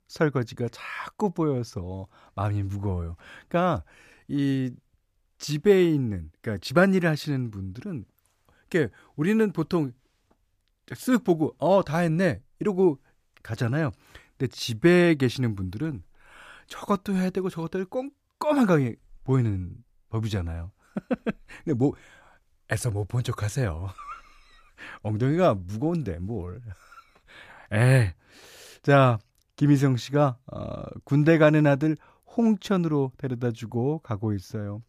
설거지가 자꾸 보여서 마음이 무거워요 그니까 러이 집에 있는 그러니까 집안일을 하시는 분들은 이렇게 우리는 보통 쓱 보고 어다 했네 이러고 가잖아요 그데 집에 계시는 분들은 저것도 해야 되고 저것도 꼼꼼하게 보이는 법이잖아요. 근 뭐에서 못본 척하세요. 엉덩이가 무거운데 뭘? 에자 김희성 씨가 어, 군대 가는 아들 홍천으로 데려다 주고 가고 있어요.